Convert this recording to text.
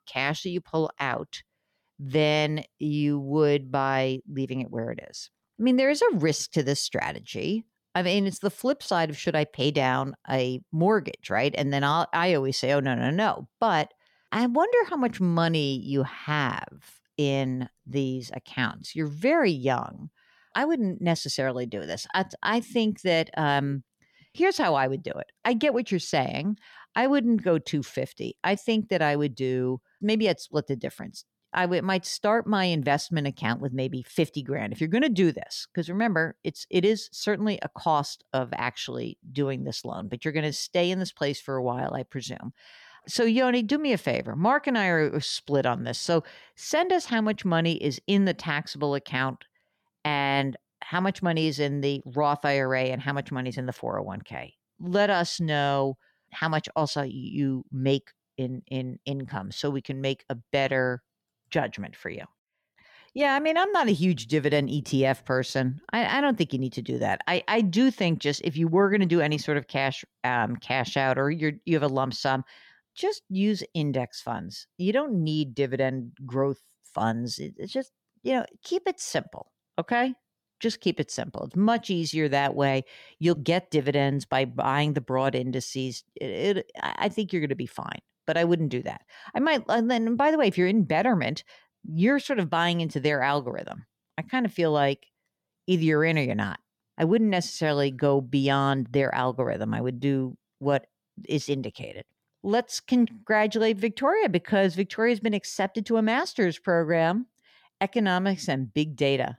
cash that you pull out than you would by leaving it where it is. I mean, there is a risk to this strategy. I mean, it's the flip side of should I pay down a mortgage, right? And then I'll, I always say, "Oh, no, no, no!" But I wonder how much money you have in these accounts. You're very young. I wouldn't necessarily do this. I, I think that um, here's how I would do it. I get what you're saying. I wouldn't go two hundred and fifty. I think that I would do maybe I'd split the difference. I w- it might start my investment account with maybe fifty grand if you're going to do this because remember it's it is certainly a cost of actually doing this loan but you're going to stay in this place for a while I presume so Yoni do me a favor Mark and I are split on this so send us how much money is in the taxable account and how much money is in the Roth IRA and how much money is in the four hundred one k let us know how much also you make in in income so we can make a better Judgment for you? Yeah, I mean, I'm not a huge dividend ETF person. I, I don't think you need to do that. I, I do think just if you were going to do any sort of cash um, cash out or you you have a lump sum, just use index funds. You don't need dividend growth funds. It, it's just you know, keep it simple, okay? Just keep it simple. It's much easier that way. You'll get dividends by buying the broad indices. It, it I think you're going to be fine but i wouldn't do that i might and then by the way if you're in betterment you're sort of buying into their algorithm i kind of feel like either you're in or you're not i wouldn't necessarily go beyond their algorithm i would do what is indicated let's congratulate victoria because victoria's been accepted to a master's program economics and big data